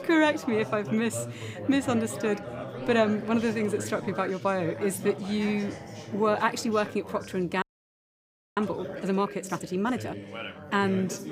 correct me if i've mis, misunderstood but um, one of the things that struck me about your bio is that you were actually working at procter & gamble as a market strategy manager and